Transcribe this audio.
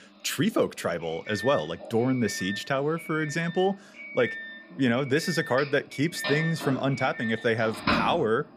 Tree Folk Tribal as well, like Dorn the Siege Tower, for example. Like, you know, this is a card that keeps things from untapping if they have power